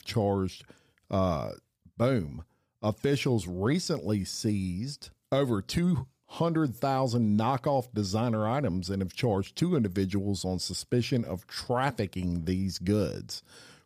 charged, uh, boom. Officials recently seized over 200,000 knockoff designer items and have charged two individuals on suspicion of trafficking these goods.